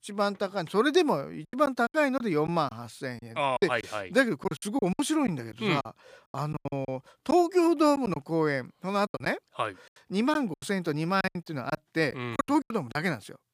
番高いそれでも一番高いので4万8,000円って、はいはい、だけどこれすごい面白いんだけどさ、うんあのー、東京ドームの公演そのあとね、はい、2万5,000円と2万円っていうのがあってこれ東京ドームだけなんですよ。